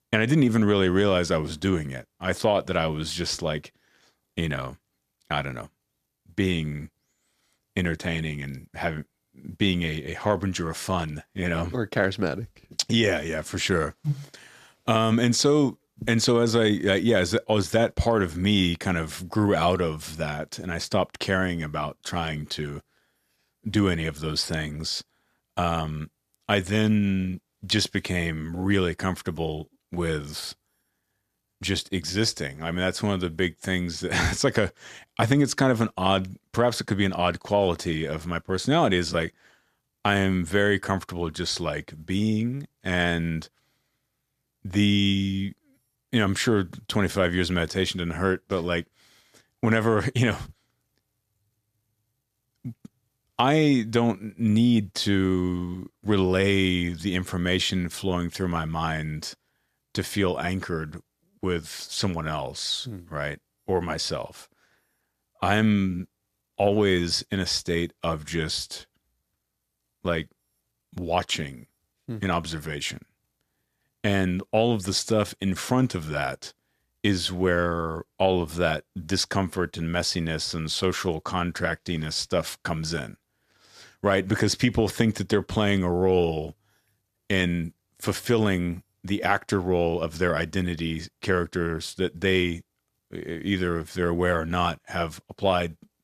and i didn't even really realize i was doing it i thought that i was just like you know i don't know being entertaining and having being a, a harbinger of fun you know or charismatic yeah yeah for sure um and so and so as i uh, yeah as that, as that part of me kind of grew out of that and i stopped caring about trying to do any of those things um i then just became really comfortable with just existing. I mean, that's one of the big things. That, it's like a, I think it's kind of an odd, perhaps it could be an odd quality of my personality is like, I am very comfortable just like being. And the, you know, I'm sure 25 years of meditation didn't hurt, but like, whenever, you know, I don't need to relay the information flowing through my mind to feel anchored with someone else, mm. right, or myself. I'm always in a state of just like watching in mm. an observation. And all of the stuff in front of that is where all of that discomfort and messiness and social contractiness stuff comes in. Right? Because people think that they're playing a role in fulfilling the actor role of their identity characters that they either if they're aware or not have applied